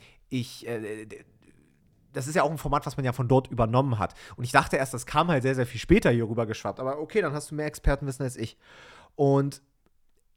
ich, äh, das ist ja auch ein Format, was man ja von dort übernommen hat. Und ich dachte erst, das kam halt sehr, sehr viel später hier rüber geschwappt. Aber okay, dann hast du mehr Expertenwissen als ich. Und